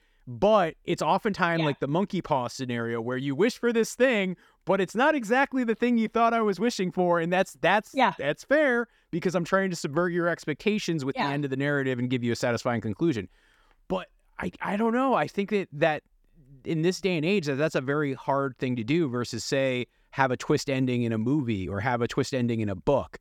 But it's oftentimes yeah. like the monkey paw scenario where you wish for this thing, but it's not exactly the thing you thought I was wishing for, and that's that's yeah. that's fair because I'm trying to subvert your expectations with yeah. the end of the narrative and give you a satisfying conclusion. But I, I don't know. I think that that in this day and age that's a very hard thing to do versus say have a twist ending in a movie or have a twist ending in a book